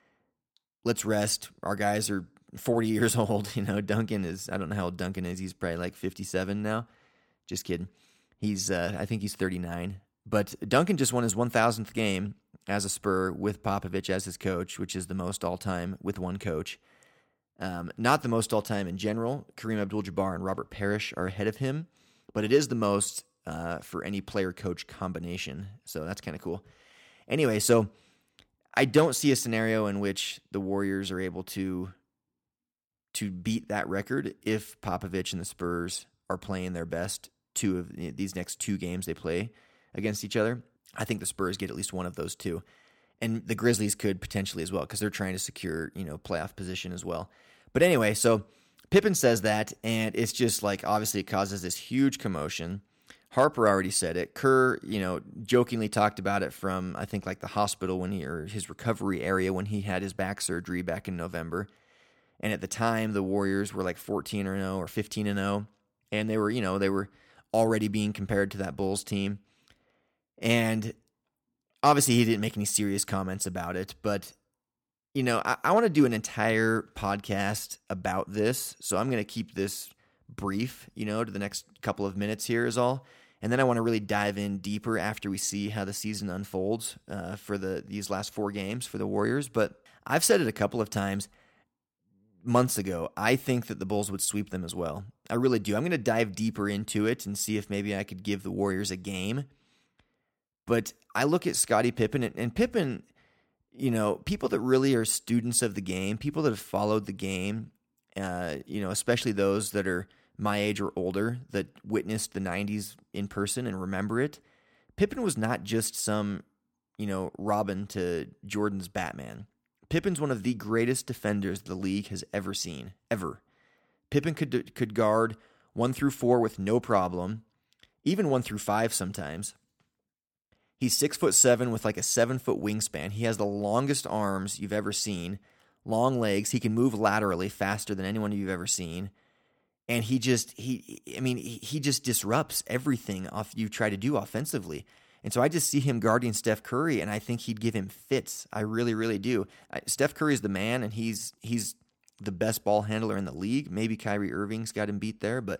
Let's rest. Our guys are 40 years old. You know, Duncan is I don't know how old Duncan is. He's probably like 57 now. Just kidding. He's uh, I think he's 39. But Duncan just won his 1,000th game as a Spur with Popovich as his coach, which is the most all time with one coach. Um, not the most all time in general, Kareem Abdul-Jabbar and Robert Parrish are ahead of him, but it is the most, uh, for any player coach combination. So that's kind of cool anyway. So I don't see a scenario in which the warriors are able to, to beat that record. If Popovich and the Spurs are playing their best two of these next two games, they play against each other. I think the Spurs get at least one of those two and the grizzlies could potentially as well cuz they're trying to secure, you know, playoff position as well. But anyway, so Pippen says that and it's just like obviously it causes this huge commotion. Harper already said it. Kerr, you know, jokingly talked about it from I think like the hospital when he or his recovery area when he had his back surgery back in November. And at the time the Warriors were like 14 or 0 or 15 and 0 and they were, you know, they were already being compared to that Bulls team. And obviously he didn't make any serious comments about it but you know i, I want to do an entire podcast about this so i'm going to keep this brief you know to the next couple of minutes here is all and then i want to really dive in deeper after we see how the season unfolds uh, for the these last four games for the warriors but i've said it a couple of times months ago i think that the bulls would sweep them as well i really do i'm going to dive deeper into it and see if maybe i could give the warriors a game but I look at Scotty Pippen, and, and Pippen, you know, people that really are students of the game, people that have followed the game, uh, you know, especially those that are my age or older that witnessed the '90s in person and remember it. Pippen was not just some, you know, Robin to Jordan's Batman. Pippen's one of the greatest defenders the league has ever seen. Ever. Pippen could could guard one through four with no problem, even one through five sometimes. He's 6 foot 7 with like a 7 foot wingspan. He has the longest arms you've ever seen, long legs. He can move laterally faster than anyone you've ever seen. And he just he I mean he just disrupts everything off you try to do offensively. And so I just see him guarding Steph Curry and I think he'd give him fits. I really really do. I, Steph Curry is the man and he's he's the best ball handler in the league. Maybe Kyrie Irving's got him beat there, but